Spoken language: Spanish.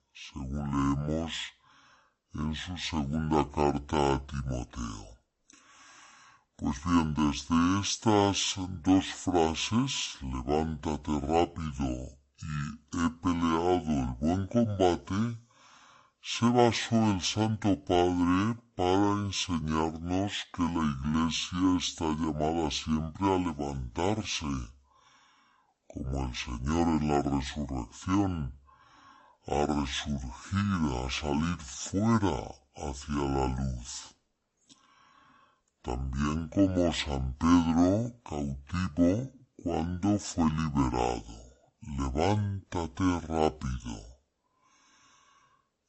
según leemos en su segunda carta a Timoteo. Pues bien, desde estas dos frases levántate rápido y he peleado el buen combate, se basó el Santo Padre para enseñarnos que la Iglesia está llamada siempre a levantarse, como el Señor en la resurrección, a resurgir, a salir fuera hacia la luz. También como San Pedro, cautivo, cuando fue liberado. Levántate rápido.